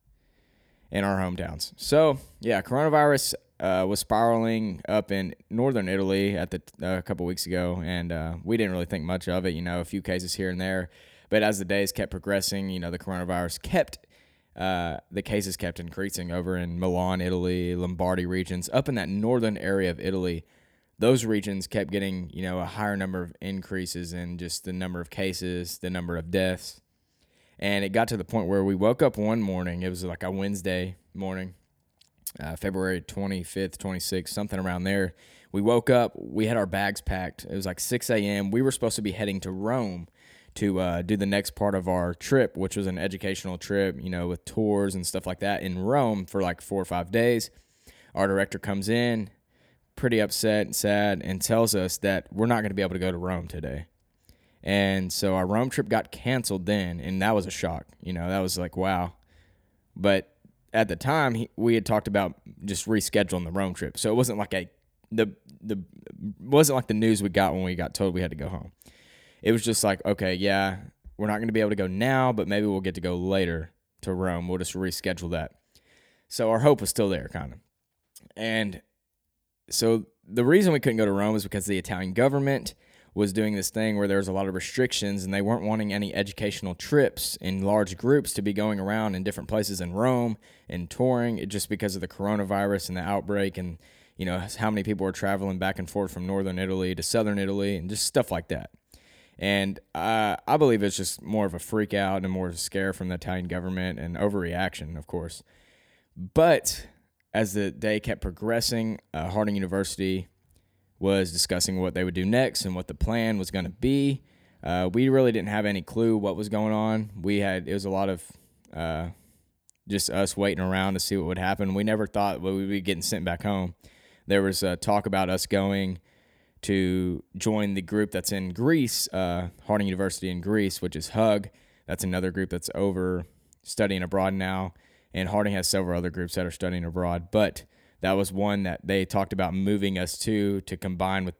in our hometowns. So yeah, coronavirus. Uh, was spiraling up in northern Italy at the, uh, a couple of weeks ago, and uh, we didn't really think much of it. You know, a few cases here and there. But as the days kept progressing, you know, the coronavirus kept uh, the cases kept increasing over in Milan, Italy, Lombardy regions, up in that northern area of Italy. Those regions kept getting you know a higher number of increases in just the number of cases, the number of deaths. And it got to the point where we woke up one morning. It was like a Wednesday morning. Uh, February 25th, 26th, something around there. We woke up, we had our bags packed. It was like 6 a.m. We were supposed to be heading to Rome to uh, do the next part of our trip, which was an educational trip, you know, with tours and stuff like that in Rome for like four or five days. Our director comes in pretty upset and sad and tells us that we're not going to be able to go to Rome today. And so our Rome trip got canceled then, and that was a shock. You know, that was like, wow. But at the time we had talked about just rescheduling the rome trip so it wasn't like a, the the wasn't like the news we got when we got told we had to go home it was just like okay yeah we're not going to be able to go now but maybe we'll get to go later to rome we'll just reschedule that so our hope was still there kind of and so the reason we couldn't go to rome was because the italian government was doing this thing where there was a lot of restrictions and they weren't wanting any educational trips in large groups to be going around in different places in rome and touring just because of the coronavirus and the outbreak and you know how many people were traveling back and forth from northern italy to southern italy and just stuff like that and uh, i believe it's just more of a freak out and more of a scare from the italian government and overreaction of course but as the day kept progressing uh, harding university was discussing what they would do next and what the plan was going to be. Uh, we really didn't have any clue what was going on. We had, it was a lot of uh, just us waiting around to see what would happen. We never thought we'd be getting sent back home. There was a talk about us going to join the group that's in Greece, uh, Harding University in Greece, which is HUG. That's another group that's over studying abroad now. And Harding has several other groups that are studying abroad. But that was one that they talked about moving us to to combine with